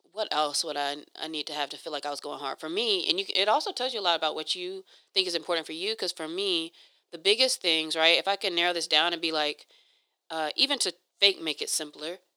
what else would I, I need to have to feel like I was going hard for me and you it also tells you a lot about what you think is important for you because for me the biggest things right if I can narrow this down and be like uh even to fake make it simpler